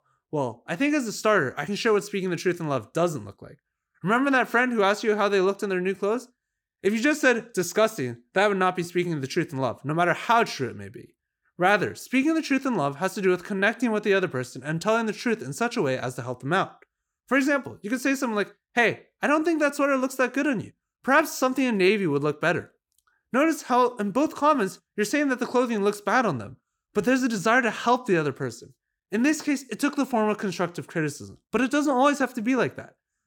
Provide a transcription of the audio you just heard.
Well, I think as a starter, I can share what speaking the truth in love doesn't look like remember that friend who asked you how they looked in their new clothes if you just said disgusting that would not be speaking the truth in love no matter how true it may be rather speaking the truth in love has to do with connecting with the other person and telling the truth in such a way as to help them out for example you could say something like hey i don't think that what of looks that good on you perhaps something in navy would look better notice how in both comments you're saying that the clothing looks bad on them but there's a desire to help the other person in this case it took the form of constructive criticism but it doesn't always have to be like that